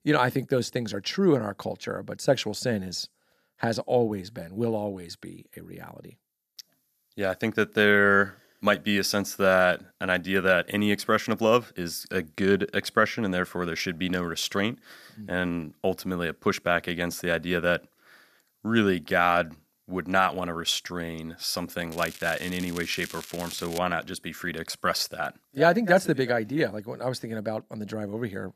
you know I think those things are true in our culture but sexual sin is has always been will always be a reality. Yeah, I think that there might be a sense that an idea that any expression of love is a good expression and therefore there should be no restraint mm-hmm. and ultimately a pushback against the idea that really God would not want to restrain something like that in any way shape or form so why not just be free to express that. Yeah, yeah I think that's, that's the, the big idea. idea. Like when I was thinking about on the drive over here